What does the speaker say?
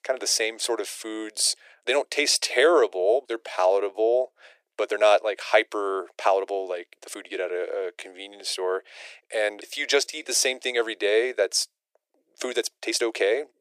kind of the same sort of foods. They don't taste terrible, they're palatable, but they're not like hyper palatable like the food you get at a, a convenience store. And if you just eat the same thing every day, that's food that's taste okay.